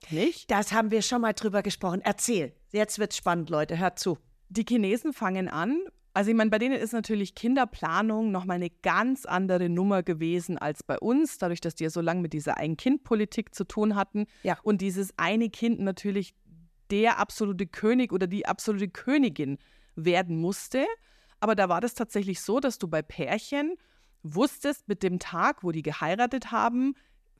nicht. Das haben wir schon mal drüber gesprochen. Erzähl. Jetzt wird spannend, Leute. Hört zu. Die Chinesen fangen an. Also, ich meine, bei denen ist natürlich Kinderplanung nochmal eine ganz andere Nummer gewesen als bei uns, dadurch, dass die ja so lange mit dieser Ein-Kind-Politik zu tun hatten ja. und dieses eine Kind natürlich der absolute König oder die absolute Königin werden musste, aber da war das tatsächlich so, dass du bei Pärchen, wusstest mit dem Tag, wo die geheiratet haben,